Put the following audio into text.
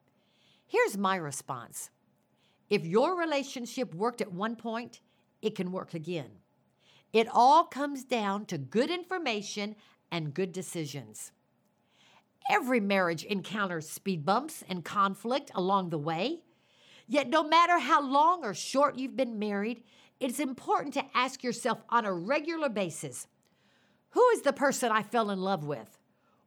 Here's my response If your relationship worked at one point, it can work again. It all comes down to good information and good decisions. Every marriage encounters speed bumps and conflict along the way. Yet, no matter how long or short you've been married, it's important to ask yourself on a regular basis Who is the person I fell in love with?